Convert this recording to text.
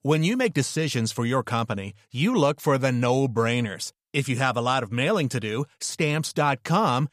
When you make decisions for your company, you look for the no brainers. If you have a lot of mailing to do, stamps.com